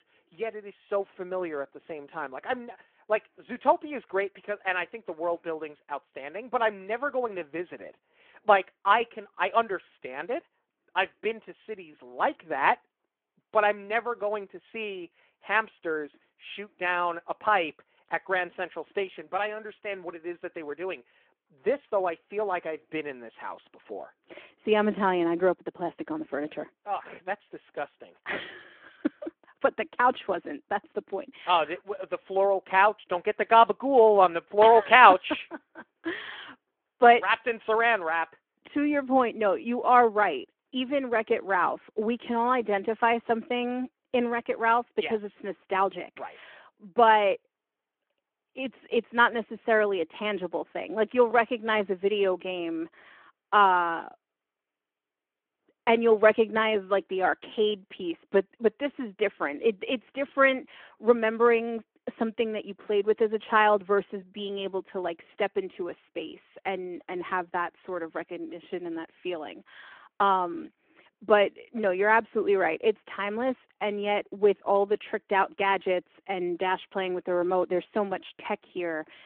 yet it is so familiar at the same time like i'm like zootopia is great because and i think the world building's outstanding but i'm never going to visit it like i can i understand it i've been to cities like that but i'm never going to see hamsters shoot down a pipe at Grand Central Station, but I understand what it is that they were doing. This, though, I feel like I've been in this house before. See, I'm Italian. I grew up with the plastic on the furniture. Ugh, that's disgusting. but the couch wasn't. That's the point. Oh, uh, the, the floral couch. Don't get the gaba on the floral couch. but wrapped in Saran wrap. To your point, no, you are right. Even Wreck It Ralph, we can all identify something in Wreck It Ralph because yes. it's nostalgic. Right, but it's it's not necessarily a tangible thing like you'll recognize a video game uh and you'll recognize like the arcade piece but but this is different it it's different remembering something that you played with as a child versus being able to like step into a space and and have that sort of recognition and that feeling um but no, you're absolutely right. It's timeless, and yet with all the tricked-out gadgets and dash playing with the remote, there's so much tech here